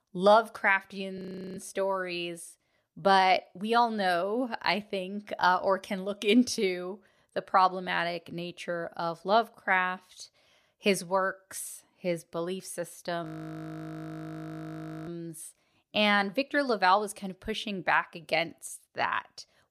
Lovecraftian stories, but we all know, I think, uh, or can look into the problematic nature of Lovecraft, his works, his belief systems. And Victor Laval was kind of pushing back against that